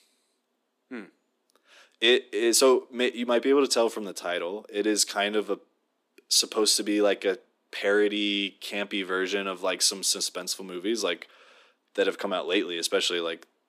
Hmm. It is so you might be able to tell from the title. It is kind of a supposed to be like a parody, campy version of like some suspenseful movies like that have come out lately, especially like